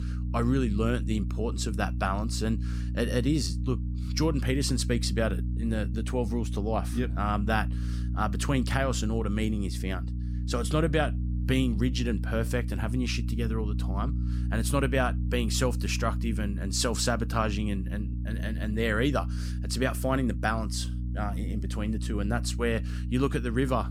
I really learned the importance of that balance and it, it is look Jordan Peterson speaks about it in the the 12 rules to life yep. Um. that uh, between chaos and order meaning is found so it's not about being rigid and perfect and having your shit together all the time. And it's not about being self-destructive and, and self-sabotaging and, and and and there either. It's about finding the balance uh, in, in between the two. And that's where you look at the river